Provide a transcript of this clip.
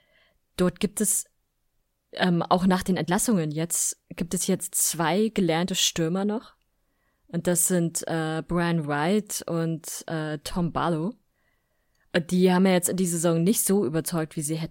dort gibt es. Ähm, auch nach den Entlassungen jetzt, gibt es jetzt zwei gelernte Stürmer noch. Und das sind äh, Brian Wright und äh, Tom Barlow. Und die haben ja jetzt in dieser Saison nicht so überzeugt, wie sie